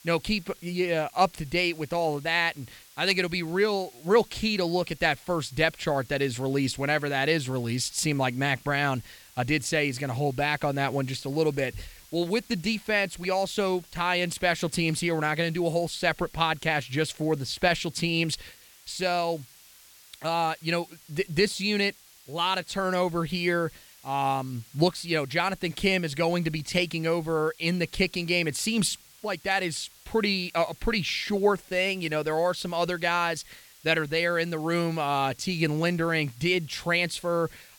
know keep yeah, up to date with all of that and i think it'll be real real key to look at that first depth chart that is released whenever that is released seem like mac brown uh, did say he's gonna hold back on that one just a little bit well with the defense we also tie in special teams here we're not gonna do a whole separate podcast just for the special teams so uh you know th- this unit a lot of turnover here um, looks you know Jonathan Kim is going to be taking over in the kicking game it seems like that is pretty a pretty sure thing you know there are some other guys that are there in the room uh, Tegan Lindering did transfer